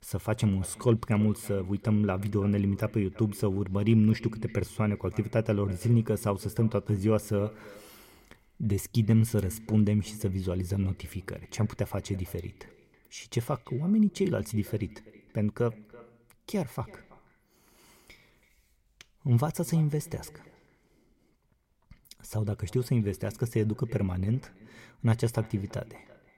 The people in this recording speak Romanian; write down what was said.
să facem un scroll prea mult, să uităm la video nelimitat pe YouTube, să urmărim nu știu câte persoane cu activitatea lor zilnică sau să stăm toată ziua să deschidem, să răspundem și să vizualizăm notificări. Ce am putea face diferit? Și ce fac oamenii ceilalți diferit? Pentru că chiar fac. Învață să investească. Sau dacă știu să investească, se educă permanent în această activitate.